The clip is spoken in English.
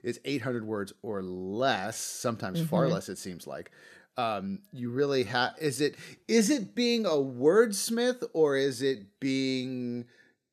is 800 words or less sometimes mm-hmm. far less it seems like um you really have is it is it being a wordsmith or is it being